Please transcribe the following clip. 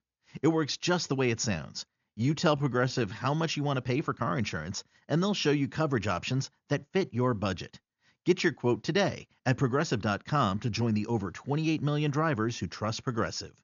It works just the way it sounds. You tell Progressive how much you want to pay for car insurance, and they'll show you coverage options that fit your budget. Get your quote today at progressive.com to join the over 28 million drivers who trust Progressive.